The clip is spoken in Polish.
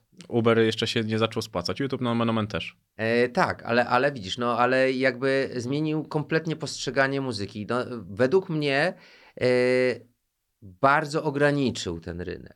Uber jeszcze się nie zaczął spłacać. YouTube, no, moment no, no, no, no, no, no, no. też. Tak, ale, ale widzisz, no ale jakby zmienił kompletnie postrzeganie muzyki. No, według mnie e, bardzo ograniczył ten